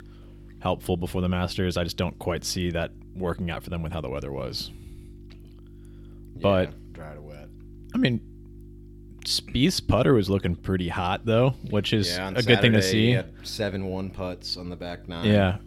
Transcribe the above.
helpful before the Masters I just don't quite see that working out for them with how the weather was but yeah, dry to wet. I mean, Spee's putter was looking pretty hot, though, which is yeah, a Saturday, good thing to see. He had seven one putts on the back nine. Yeah.